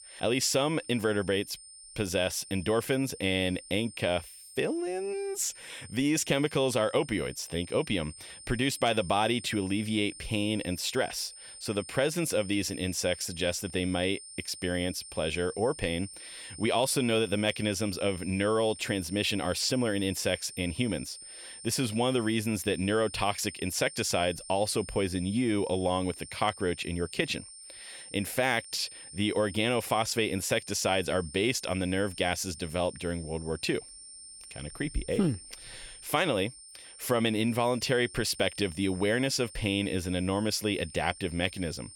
At least some invertebrates possess endorphins and anchor. Villains. These chemicals are opioids, think opium, produced by the body to alleviate pain and stress. So, the presence of these in insects suggests that they might experience pleasure or pain. We also know that the mechanisms of neural transmission are similar in insects and humans. This is one of the reasons that neurotoxic insecticides also poison you, along with the cockroach in your kitchen. In fact, the organophosphate insecticides are based on the nerve gases developed during World War II. Kind of creepy, eh? Hmm. Finally, from an involuntary perspective, the awareness of pain is an enormously adaptive mechanism.